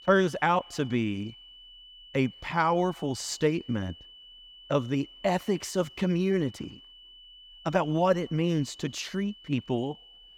turns out to be a powerful statement of the ethics of community about what it means to treat people